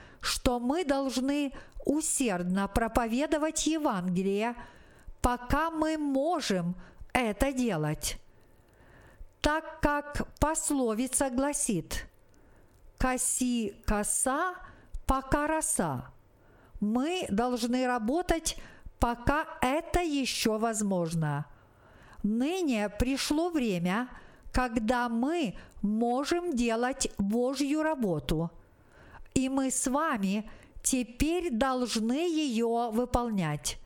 что мы должны усердно проповедовать Евангелие, пока мы можем это делать. Так как пословица гласит: Каси, коса, пока роса, мы должны работать, пока это еще возможно. Ныне пришло время, когда мы можем делать Божью работу, и мы с вами теперь должны ее